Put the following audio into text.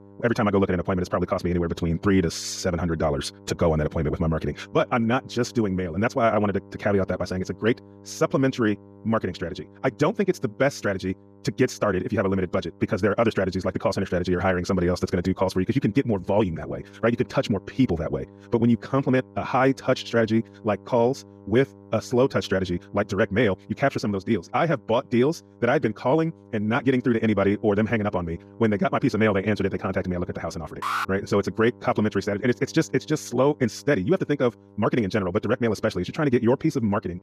every time I go look at an appointment, it's probably cost me anywhere between three to seven hundred dollars. To go on that appointment with my marketing, but I'm not just doing mail, and that's why I wanted to, to caveat that by saying it's a great supplementary marketing strategy. I don't think it's the best strategy to get started if you have a limited budget, because there are other strategies like the call center strategy or hiring somebody else that's going to do calls for you, because you can get more volume that way, right? You could touch more people that way. But when you complement a high touch strategy like calls, with a slow touch strategy like direct mail, you capture some of those deals. I have bought deals that I had been calling and not getting through to anybody or them hanging up on me. When they got my piece of mail, they answered it. They contacted me. I looked at the house and offered it, right? so it's a great complimentary strategy, and it's it's just it's just slow and steady. You have to think of marketing in general, but direct mail, especially, as you're trying to get your piece of marketing,